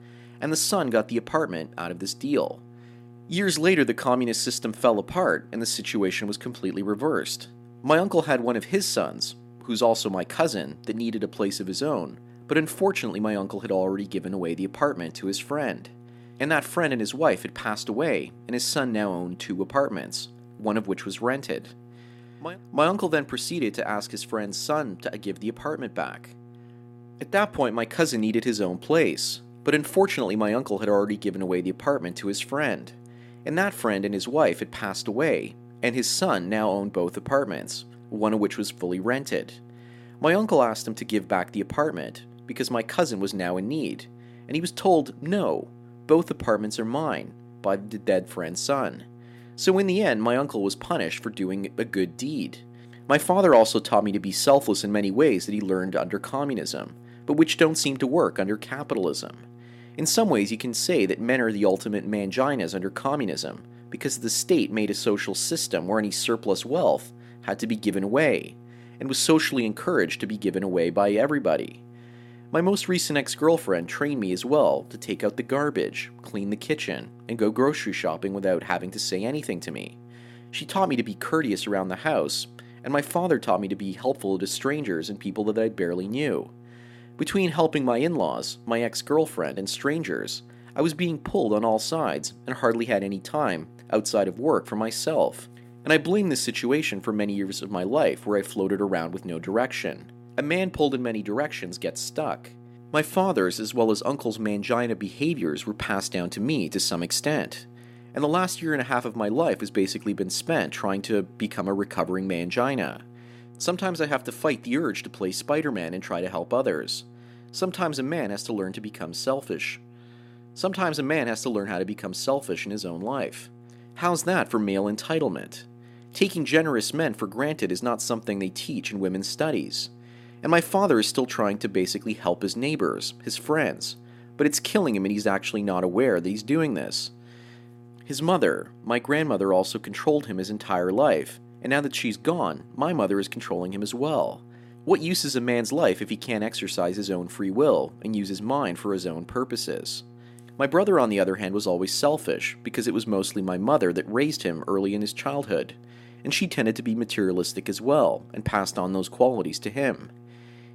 And the son got the apartment out of this deal. Years later, the communist system fell apart and the situation was completely reversed. My uncle had one of his sons, who's also my cousin, that needed a place of his own, but unfortunately, my uncle had already given away the apartment to his friend. And that friend and his wife had passed away, and his son now owned two apartments, one of which was rented. My uncle then proceeded to ask his friend's son to give the apartment back. At that point, my cousin needed his own place. But unfortunately, my uncle had already given away the apartment to his friend, and that friend and his wife had passed away, and his son now owned both apartments, one of which was fully rented. My uncle asked him to give back the apartment because my cousin was now in need, and he was told, No, both apartments are mine by the dead friend's son. So in the end, my uncle was punished for doing a good deed. My father also taught me to be selfless in many ways that he learned under communism, but which don't seem to work under capitalism. In some ways, you can say that men are the ultimate manginas under communism because the state made a social system where any surplus wealth had to be given away, and was socially encouraged to be given away by everybody. My most recent ex girlfriend trained me as well to take out the garbage, clean the kitchen, and go grocery shopping without having to say anything to me. She taught me to be courteous around the house, and my father taught me to be helpful to strangers and people that I barely knew. Between helping my in laws, my ex girlfriend, and strangers, I was being pulled on all sides and hardly had any time outside of work for myself. And I blame this situation for many years of my life where I floated around with no direction. A man pulled in many directions gets stuck. My father's as well as uncle's mangina behaviors were passed down to me to some extent. And the last year and a half of my life has basically been spent trying to become a recovering mangina. Sometimes I have to fight the urge to play Spider Man and try to help others. Sometimes a man has to learn to become selfish. Sometimes a man has to learn how to become selfish in his own life. How's that for male entitlement? Taking generous men for granted is not something they teach in women's studies. And my father is still trying to basically help his neighbors, his friends, but it's killing him and he's actually not aware that he's doing this. His mother, my grandmother, also controlled him his entire life, and now that she's gone, my mother is controlling him as well. What use is a man's life if he can't exercise his own free will and use his mind for his own purposes? My brother, on the other hand, was always selfish because it was mostly my mother that raised him early in his childhood, and she tended to be materialistic as well and passed on those qualities to him.